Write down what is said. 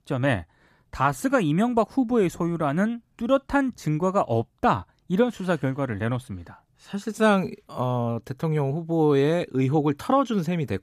다스가 이명박 후보의 소유라는 뚜렷한 증거가 없다 이런 수사 결과를 내놓습니다. 사실상 어, 대통령 후보의 의혹을 털어준 셈이